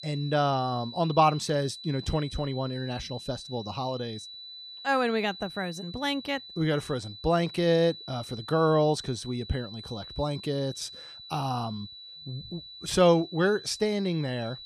And um on the bottom says, you know, 2021 International Festival of the Holidays. Oh, and we got the frozen blanket. We got a frozen blanket uh, for the girls because we apparently collect blankets. Um so we're standing there